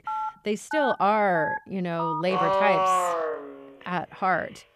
they still are, you know, labor types at heart